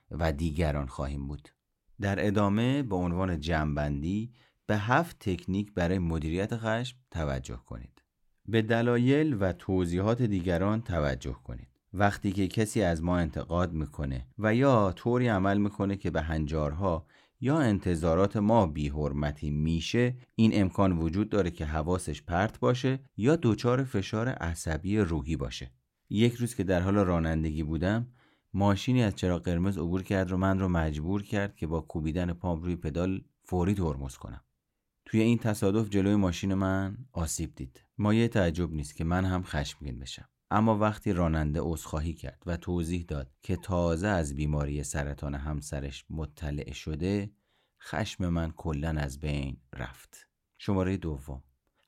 و دیگران خواهیم بود در ادامه به عنوان جمعبندی به هفت تکنیک برای مدیریت خشم توجه کنید به دلایل و توضیحات دیگران توجه کنید وقتی که کسی از ما انتقاد میکنه و یا طوری عمل میکنه که به هنجارها یا انتظارات ما بی حرمتی میشه این امکان وجود داره که حواسش پرت باشه یا دچار فشار عصبی روحی باشه یک روز که در حال رانندگی بودم ماشینی از چرا قرمز عبور کرد و من رو مجبور کرد که با کوبیدن پام روی پدال فوری ترمز تو کنم توی این تصادف جلوی ماشین من آسیب دید مایه تعجب نیست که من هم خشمگین بشم اما وقتی راننده عذرخواهی کرد و توضیح داد که تازه از بیماری سرطان همسرش مطلع شده خشم من کلا از بین رفت شماره دوم